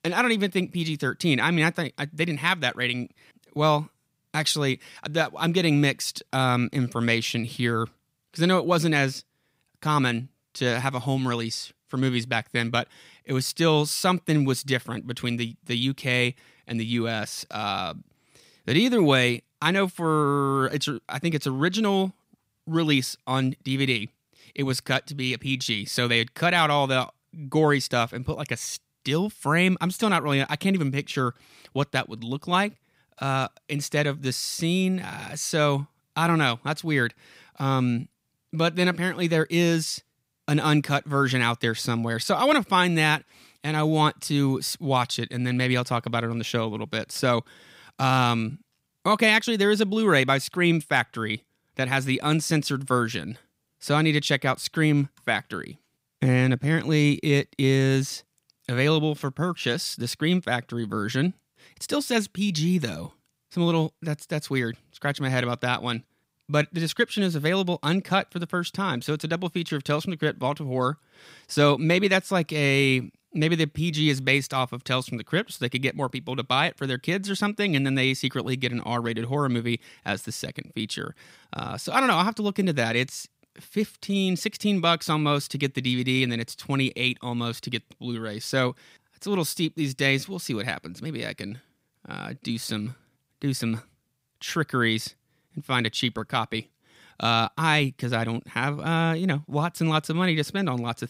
And I don't even think PG 13, I mean, I think I, they didn't have that rating. Well, actually, that, I'm getting mixed um, information here because I know it wasn't as common to have a home release for movies back then, but it was still something was different between the, the UK and the US. Uh, but either way, I know for it's, I think it's original. Release on DVD, it was cut to be a PG. So they had cut out all the gory stuff and put like a still frame. I'm still not really, I can't even picture what that would look like uh, instead of the scene. Uh, so I don't know. That's weird. Um, but then apparently there is an uncut version out there somewhere. So I want to find that and I want to watch it and then maybe I'll talk about it on the show a little bit. So, um okay, actually, there is a Blu ray by Scream Factory. That has the uncensored version, so I need to check out Scream Factory, and apparently it is available for purchase. The Scream Factory version, it still says PG though. Some little that's that's weird. Scratching my head about that one, but the description is available uncut for the first time, so it's a double feature of Tales from the Crypt, Vault of Horror. So maybe that's like a maybe the pg is based off of Tales from the crypt so they could get more people to buy it for their kids or something and then they secretly get an r-rated horror movie as the second feature uh, so i don't know i'll have to look into that it's $15 $16 bucks almost to get the dvd and then it's 28 almost to get the blu-ray so it's a little steep these days we'll see what happens maybe i can uh, do, some, do some trickeries and find a cheaper copy uh, i because i don't have uh, you know lots and lots of money to spend on lots